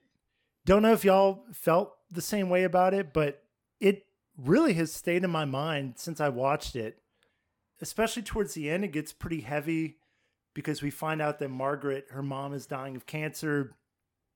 Don't know if y'all felt the same way about it, but it really has stayed in my mind since I watched it. Especially towards the end, it gets pretty heavy because we find out that Margaret, her mom, is dying of cancer.